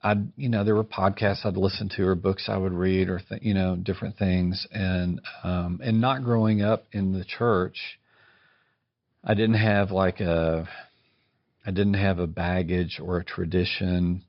I, you know, there were podcasts I'd listen to or books I would read or, th- you know, different things. And, um, and not growing up in the church, I didn't have like a, I didn't have a baggage or a tradition